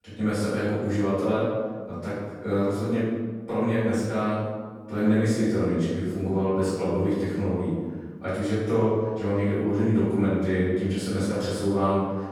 řekněme, sebe jako uživatele, tak rozhodně pro mě dneska to je nemyslitelné, že bych fungoval bez cloudových technologií. Ať už je to, že mám někde uložené dokumenty, tím, že se dneska přesouvám